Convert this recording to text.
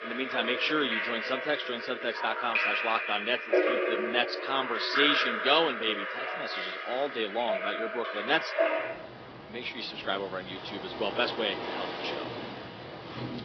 In the meantime, make sure you join Subtext, join Subtext.com/slash nets. Let's keep the Nets conversation going, baby. Text messages all day long about your Brooklyn Nets. Make sure you subscribe over on YouTube as well. Best way to help the show.